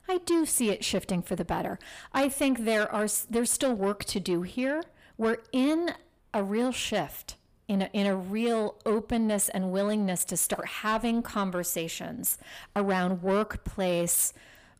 i do see it shifting for the better i think there are, there's still work to do here we're in a real shift in a, in a real openness and willingness to start having conversations around workplace